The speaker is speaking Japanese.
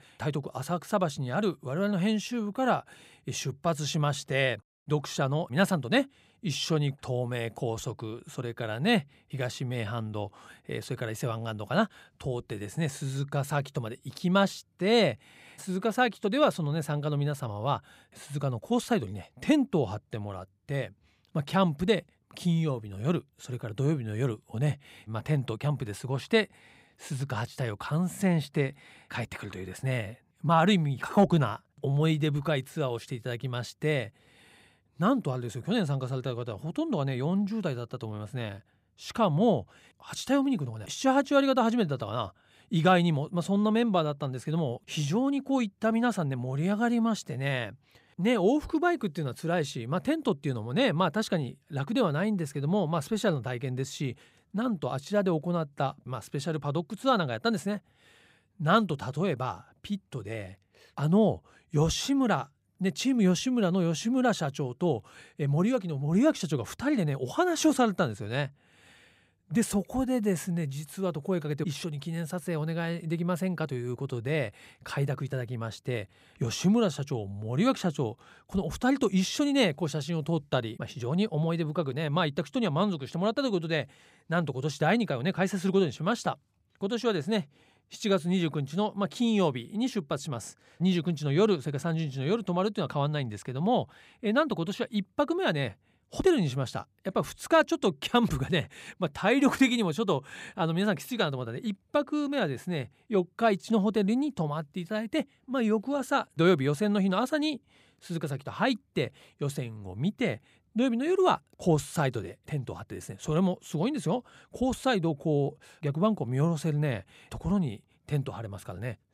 台東浅草橋にある我々の編集部から出発しまして読者の皆さんとね一緒に東名高速それからね東名阪道、えー、それから伊勢湾岸道かな通ってですね鈴鹿サーキットまで行きまして鈴鹿サーキットではそのね参加の皆様は鈴鹿のコースサイドにねテントを張ってもらって、ま、キャンプで金曜日の夜それから土曜日の夜をね、ま、テントキャンプで過ごして鈴鹿八体を観戦して帰ってくるというですね、まある意味過酷な思い出深いツアーをしていただきまして。なんとあれですよ、去年参加された方はほとんどはねしかも8 8体を見に行くのが、ね、7、8割方初めてだったかな。意外にも、まあ、そんなメンバーだったんですけども非常にこういった皆さんね盛り上がりましてねね往復バイクっていうのは辛いし、まあ、テントっていうのもねまあ確かに楽ではないんですけども、まあ、スペシャルな体験ですしなんとあちらで行った、まあ、スペシャルパドックツアーなんかやったんですね。なんと例えば、ピットであの吉村チーム吉村の吉村社長とえ森脇の森脇社長が2人でねお話をされたんですよね。でそこでですね実はと声をかけて「一緒に記念撮影お願いできませんか?」ということで開拓いただきまして吉村社長森脇社長このお二人と一緒にねこう写真を撮ったり、まあ、非常に思い出深くねまあ行った人には満足してもらったということでなんと今年第2回をね開催することにしました。今年はですね7月29日の金曜日に出発します。29日の夜、それから30日の夜泊まるっていうのは変わんないんですけども、えなんと今年は1泊目はね、ホテルにしました。やっぱ二日ちょっとキャンプがね、まあ、体力的にもちょっと、あの皆さんきついかなと思ったので一泊目はですね、四日1のホテルに泊まっていただいて、まあ、翌朝、土曜日予選の日の朝に鈴鹿崎と入って予選を見て、土曜日の夜はコースサイドでテントを張ってですね、それもすごいんですよ。コースサイドをこう、逆番号見下ろせるね、ところに、テントを張れますからね